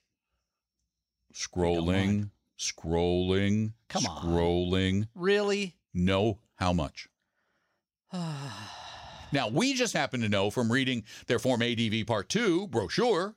Scrolling, scrolling, Come on. scrolling. Really? Know how much now we just happen to know from reading their form adv part 2 brochure